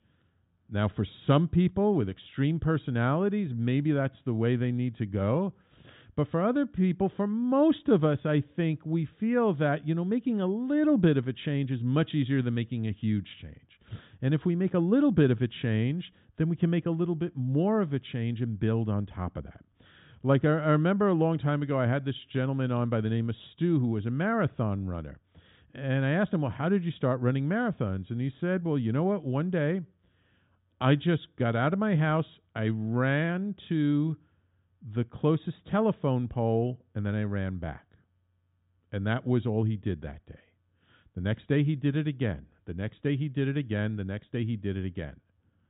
now for some people with extreme personalities maybe that's the way they need to go but for other people for most of us i think we feel that you know making a little bit of a change is much easier than making a huge change and if we make a little bit of a change then we can make a little bit more of a change and build on top of that like, I, I remember a long time ago, I had this gentleman on by the name of Stu, who was a marathon runner. And I asked him, Well, how did you start running marathons? And he said, Well, you know what? One day, I just got out of my house. I ran to the closest telephone pole, and then I ran back. And that was all he did that day. The next day, he did it again. The next day, he did it again. The next day, he did it again.